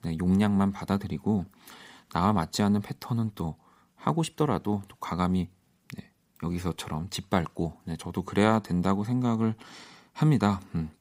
네 용량만 받아들이고, 나와 맞지 않는 패턴은 또, 하고 싶더라도 또 과감히 네, 여기서처럼 짓밟고 네, 저도 그래야 된다고 생각을 합니다.